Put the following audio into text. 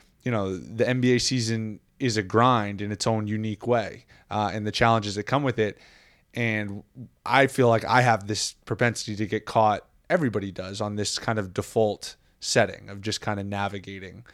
you know, the NBA season is a grind in its own unique way uh, and the challenges that come with it and I feel like I have this propensity to get caught everybody does on this kind of default setting of just kind of navigating